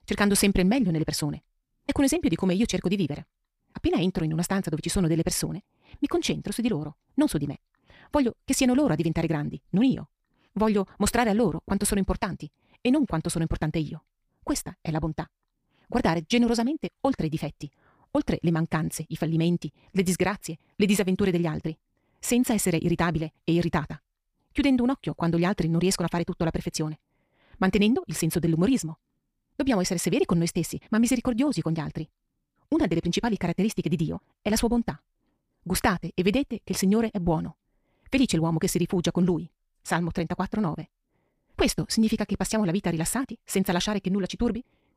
cercando sempre il meglio nelle persone. Ecco un esempio di come io cerco di vivere. Appena entro in una stanza dove ci sono delle persone, mi concentro su di loro, non su di me. Voglio che siano loro a diventare grandi, non io. Voglio mostrare a loro quanto sono importanti e non quanto sono importante io. Questa è la bontà. Guardare generosamente oltre i difetti, oltre le mancanze, i fallimenti, le disgrazie, le disavventure degli altri senza essere irritabile e irritata, chiudendo un occhio quando gli altri non riescono a fare tutto alla perfezione, mantenendo il senso dell'umorismo. Dobbiamo essere severi con noi stessi, ma misericordiosi con gli altri. Una delle principali caratteristiche di Dio è la sua bontà. Gustate e vedete che il Signore è buono. Felice è l'uomo che si rifugia con Lui. Salmo 34.9. Questo significa che passiamo la vita rilassati, senza lasciare che nulla ci turbi,